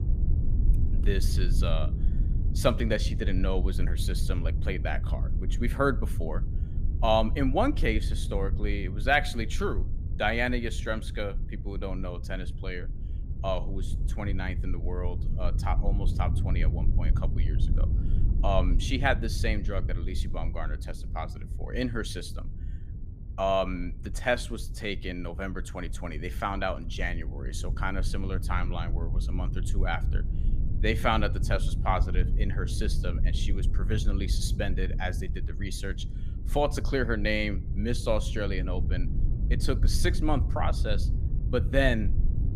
this is... Uh, Something that she didn't know was in her system, like played that card, which we've heard before. Um, in one case, historically, it was actually true. Diana Yastremska, people who don't know, tennis player, uh, who was 29th in the world, uh, top almost top 20 at one point a couple years ago. Um, she had the same drug that Alicia Baumgarner tested positive for in her system. Um, the test was taken November 2020. They found out in January, so kind of similar timeline where it was a month or two after. They found that the test was positive in her system and she was provisionally suspended as they did the research, fought to clear her name, missed Australian Open. It took a six-month process, but then